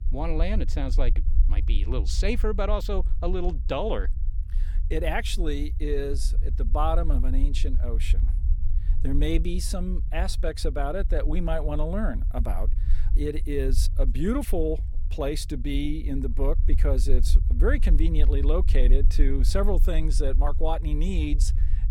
want to land? It sounds like it might be a little safer, but also a little duller. It actually is at the bottom of an ancient ocean. There may be some aspects about it that we might want to learn about. It is a beautiful place to be in the book because it's very conveniently located to several things that Mark Watney needs